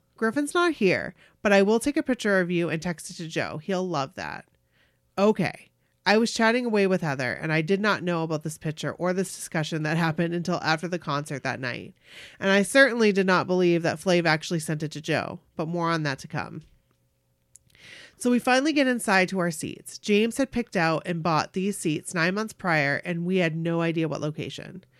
Griffin's not here, but I will take a picture of you and text it to Joe. He'll love that. Okay, I was chatting away with Heather and I did not know about this picture or this discussion that happened until after the concert that night. And I certainly did not believe that Flave actually sent it to Joe, but more on that to come. So we finally get inside to our seats. James had picked out and bought these seats nine months prior and we had no idea what location.